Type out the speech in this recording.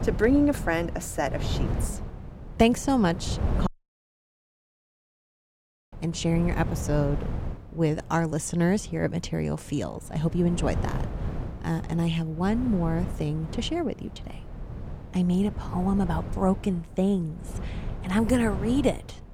to bringing a friend a set of sheets. Thanks so much, Colleen, and sharing your episode with our listeners here at Material Feels. I hope you enjoyed that. Uh, and I have one more thing to share with you today. I made a poem about broken things, and I'm going to read it.